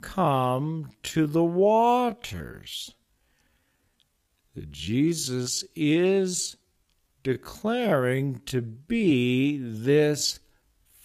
come to the waters jesus is. Declaring to be this